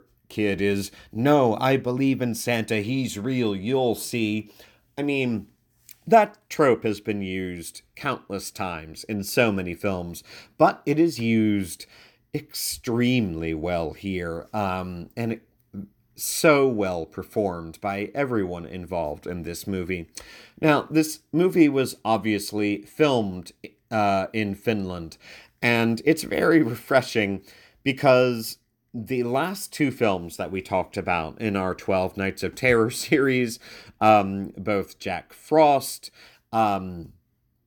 kid is, No, I believe in Santa. He's real. You'll see. I mean, that trope has been used countless times in so many films, but it is used extremely well here um, and it, so well performed by everyone involved in this movie. Now, this movie was obviously filmed uh, in Finland, and it's very refreshing because. The last two films that we talked about in our 12 Nights of Terror series, um, both Jack Frost um,